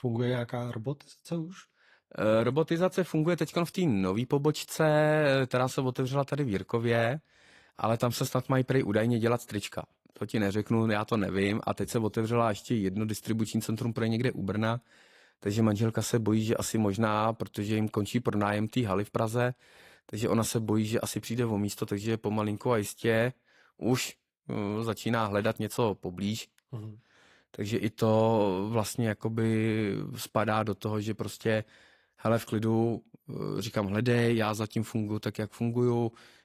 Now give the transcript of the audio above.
nějaká robotizace už? Robotizace funguje teď v té nové pobočce, která se otevřela tady v Jirkově, ale tam se snad mají prý údajně dělat strička. To ti neřeknu, já to nevím. A teď se otevřela ještě jedno distribuční centrum pro někde u Brna, takže manželka se bojí, že asi možná, protože jim končí pronájem té haly v Praze takže ona se bojí, že asi přijde o místo, takže pomalinku a jistě už začíná hledat něco poblíž, mm-hmm. takže i to vlastně jakoby spadá do toho, že prostě hele v klidu, říkám hledej, já zatím funguji tak, jak funguju,